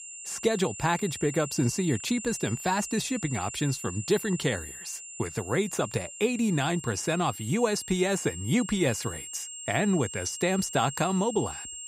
Schedule package pickups and see your cheapest and fastest shipping options from different carriers, with rates up to 89% off USPS and UPS rates, and with the Stamps.com mobile app.